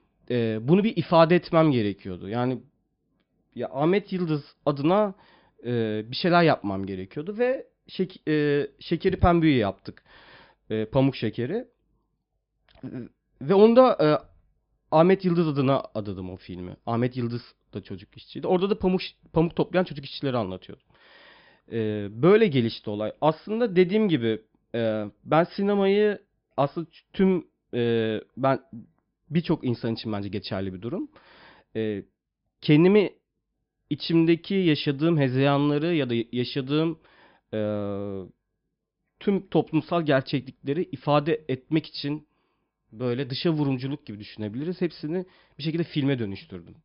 e, bunu bir ifade etmem gerekiyordu. Yani ya Ahmet Yıldız adına e, bir şeyler yapmam gerekiyordu ve şek- e, Şekeri Pembüyü yaptık, e, Pamuk Şekeri. Ve onu da e, Ahmet Yıldız adına adadım o filmi. Ahmet Yıldız da çocuk işçiydi. Orada da pamuk, pamuk toplayan çocuk işçileri anlatıyordu böyle gelişti olay. Aslında dediğim gibi ben sinemayı asıl tüm ben birçok insan için bence geçerli bir durum. Kendimi içimdeki yaşadığım hezeyanları ya da yaşadığım tüm toplumsal gerçeklikleri ifade etmek için böyle dışa vurumculuk gibi düşünebiliriz. Hepsini bir şekilde filme dönüştürdüm.